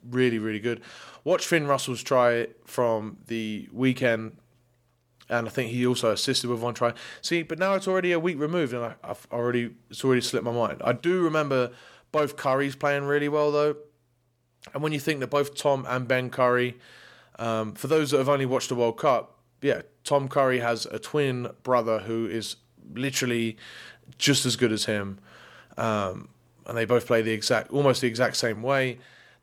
really, really good. Watch Finn Russell's try from the weekend, and I think he also assisted with one try. See, but now it's already a week removed, and I, I've already it's already slipped my mind. I do remember both Curry's playing really well, though. And when you think that both Tom and Ben Curry, um, for those that have only watched the World Cup, yeah, Tom Curry has a twin brother who is literally just as good as him. Um, and they both play the exact almost the exact same way